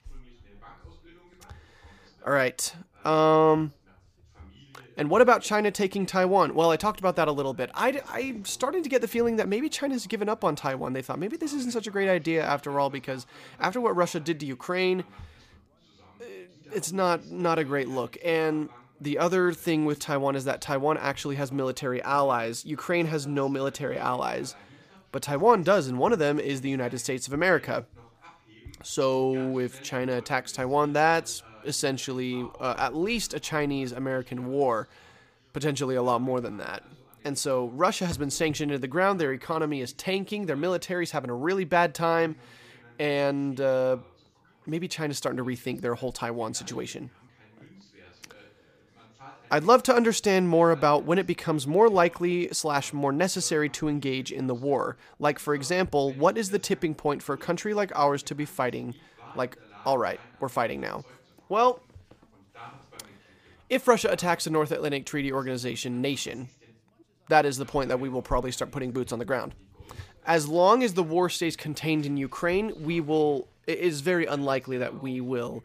All right um and what about China taking Taiwan Well I talked about that a little bit I am starting to get the feeling that maybe China's given up on Taiwan they thought maybe this isn't such a great idea after all because after what Russia did to Ukraine it's not not a great look and the other thing with Taiwan is that Taiwan actually has military allies Ukraine has no military allies but Taiwan does and one of them is the United States of America so if China attacks Taiwan that's essentially, uh, at least a chinese-american war, potentially a lot more than that. and so russia has been sanctioned to the ground. their economy is tanking. their military is having a really bad time. and uh, maybe china's starting to rethink their whole taiwan situation. i'd love to understand more about when it becomes more likely slash more necessary to engage in the war. like, for example, what is the tipping point for a country like ours to be fighting? like, all right, we're fighting now. Well if Russia attacks a North Atlantic Treaty Organization nation, that is the point that we will probably start putting boots on the ground. As long as the war stays contained in Ukraine, we will it is very unlikely that we will